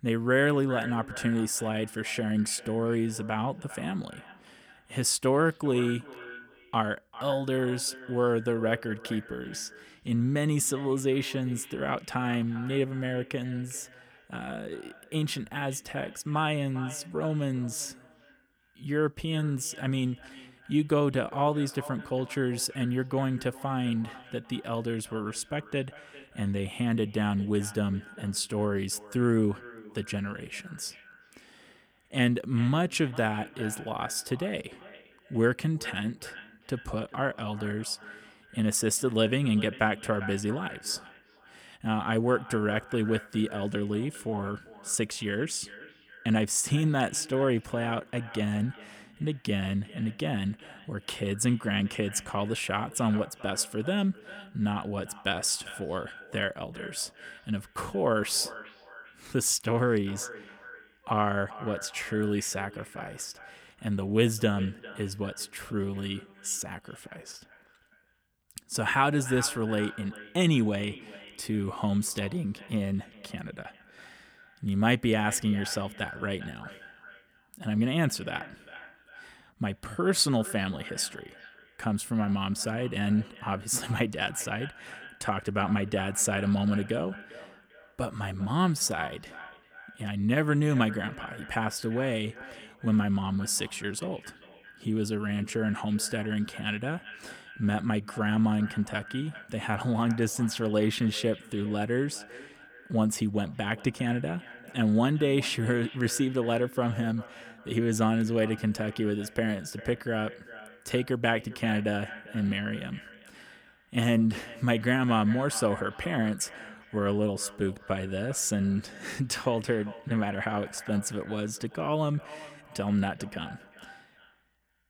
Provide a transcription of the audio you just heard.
They rarely let an opportunity slide for sharing stories about the family. Historically, our elders were the record keepers in many civilizations throughout time Native Americans, uh, ancient Aztecs, Mayans, Romans, Europeans. I mean, you go to all these different cultures and you're going to find that the elders were respected. And they handed down wisdom and stories through the generations. And much of that is lost today. We're content to put our elders in assisted living and get back to our busy lives. Now, I worked directly with the elderly for six years, and I've seen that story play out again and again and again, where kids and grandkids call the shots on what's best for them. Not what's best for their elders. And of course, the stories are what's truly sacrificed, and the wisdom is what's truly sacrificed. So, how does this relate in any way to homesteading in Canada? And you might be asking yourself that right now, and I'm going to answer that. My personal family history. Comes from my mom's side and obviously my dad's side. Talked about my dad's side a moment ago, but my mom's side, I never knew my grandpa. He passed away when my mom was six years old. He was a rancher and homesteader in Canada, met my grandma in Kentucky. They had a long distance relationship through letters once he went back to Canada. And one day she received a letter from him that he was on his way to Kentucky with his parents to pick her up. Take her back to Canada and marry him. And my grandma, more so her parents, were a little spooked by this and told her no matter how expensive it was to call him, tell him not to come.